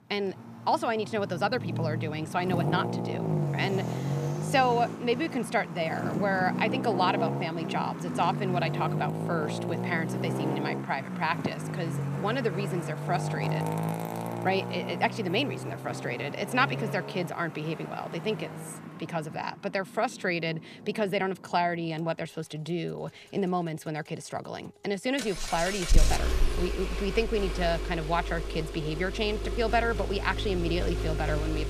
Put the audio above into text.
and also i need to know what those other people are doing so i know what not to do and so maybe we can start there where i think a lot about family jobs it's often what i talk about first with parents if they see me in my private practice because one of the reasons they're frustrated right it's actually the main reason they're frustrated it's not because their kids aren't behaving well they think it's because of that, but they're frustrated because they don't have clarity on what they're supposed to do in the moments when their kid is struggling. And as soon as you have clarity, you feel better. we We think we need to kind of watch our kids' behavior change to feel better, but we actually immediately feel better when we